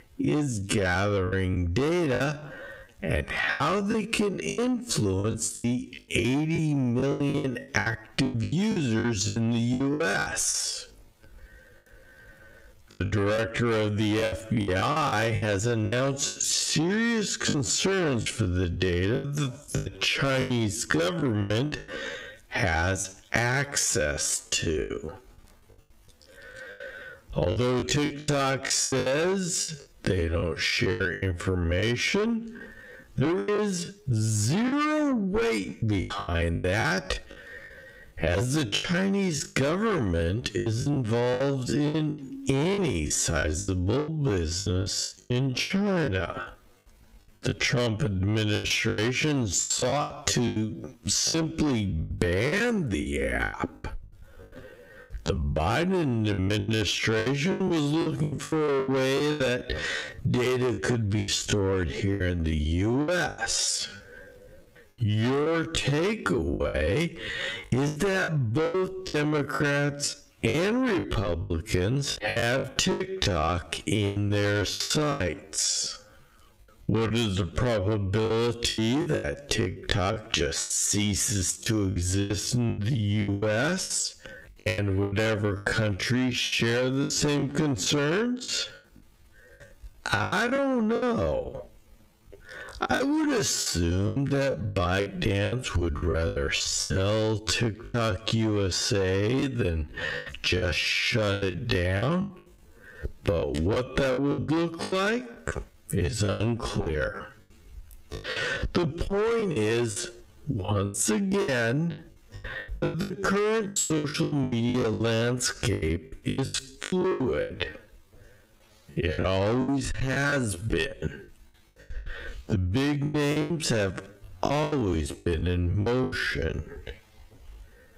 is gathering data and how they can influence the 80 million active users in the US. The director of the FBI has announced serious concerns for the data that the Chinese government has access to. Although TikTok says they don't share information, there is zero weight behind that, as the Chinese government is involved in any sizable business in China. The Trump administration sought to simply ban the app. The Biden administration was looking for a way that data could be stored here in the U.S. Your takeaway is that both Democrats and Republicans have TikTok in their sites. What is the probability that TikTok just ceases to exist in the US and whatever country share the same concerns? I don't know. I would assume that ByteDance would rather sell TikTok USA than just shut it down, but what that would look like is unclear. The point is, once again, that the current social media landscape is fluid. It always has been. The big names have Always been in motion.